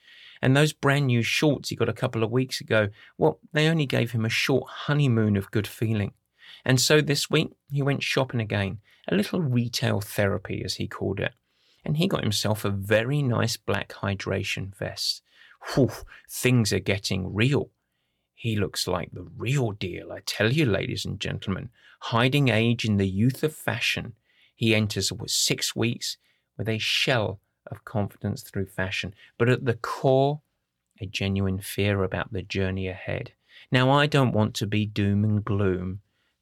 And those brand new shorts he got a couple of weeks ago, well, they only gave him a short honeymoon of good feeling. And so this week, he went shopping again, a little retail therapy, as he called it. And he got himself a very nice black hydration vest. Whew, things are getting real. He looks like the real deal. I tell you, ladies and gentlemen, hiding age in the youth of fashion, he enters with six weeks with a shell of confidence through fashion, but at the core, a genuine fear about the journey ahead. Now, I don't want to be doom and gloom,